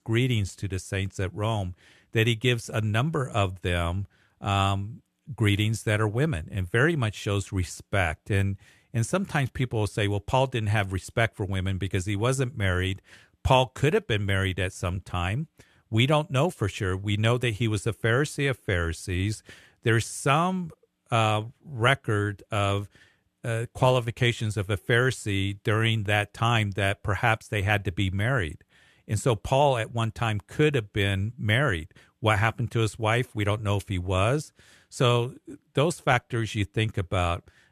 greetings to the saints at Rome. That he gives a number of them um, greetings that are women and very much shows respect. And, and sometimes people will say, well, Paul didn't have respect for women because he wasn't married. Paul could have been married at some time. We don't know for sure. We know that he was a Pharisee of Pharisees. There's some uh, record of uh, qualifications of a Pharisee during that time that perhaps they had to be married. And so Paul, at one time, could have been married. what happened to his wife? we don't know if he was so those factors you think about